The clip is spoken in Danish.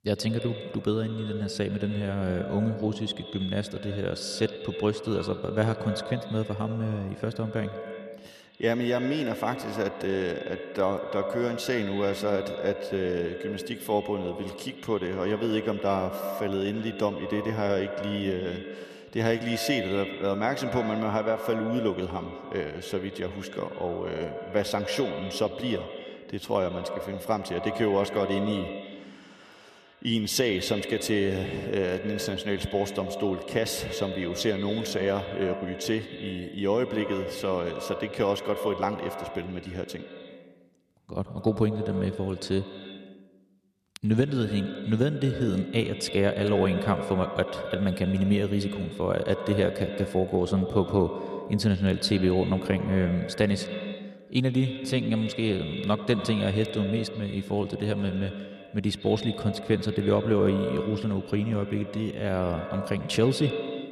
Jeg tænker, du er bedre ind i den her sag med den her øh, unge russiske gymnast og det her sæt på brystet. Altså, hvad har konsekvensen været for ham øh, i første omgang? Jamen, jeg mener faktisk, at, øh, at der, der kører en sag nu, altså at, at øh, gymnastikforbundet vil kigge på det, og jeg ved ikke, om der er faldet endelig dom i det. Det har, jeg ikke lige, øh, det har jeg ikke lige set eller været opmærksom på, men man har i hvert fald udelukket ham, øh, så vidt jeg husker. Og øh, hvad sanktionen så bliver, det tror jeg, man skal finde frem til, og det kan jo også godt ind i i en sag, som skal til øh, den internationale sportsdomstol KAS, som vi jo ser nogle sager øh, ryge til i, i øjeblikket. Så øh, så det kan også godt få et langt efterspil med de her ting. Godt, og god pointe der med i forhold til nødvendigheden, nødvendigheden af at skære alle over en kamp, for at, at man kan minimere risikoen for, at, at det her kan, kan foregå sådan på, på international tv-orden omkring øh, Stanis. En af de ting er måske nok den ting, jeg har mest med i forhold til det her med... med med de sportslige konsekvenser, det vi oplever i Rusland og Ukraine i øjeblikket, det er omkring Chelsea,